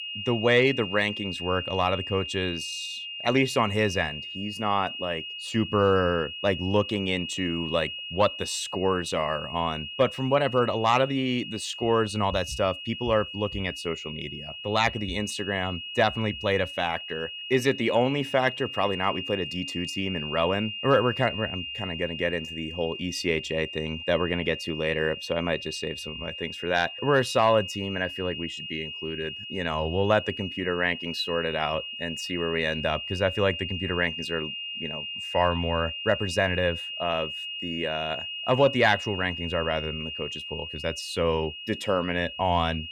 the way the rankings work, a lot of the coaches, at least on his end, he's not like super like looking into like what the scores are on. But from what I've heard, a lot of the the scores and all that stuff, people are looking at social media. The lack of the Instagram definitely played a factor. Is it the only factor? Probably not. We played a D two team in Rowan. We're, we're kind. Of, we're, I'm kind of gonna get into the whole ECHA thing that we're gonna get to later. So I might just save some of my things for that. We're a solid team, and I feel like we should be included. You know. We'll we'll let the computer rankings sort it out and see where we end up because i feel like the computer rankings are you know far more representative of the uh of what the actual rankings are rather than the coaches poll because that's so determinate on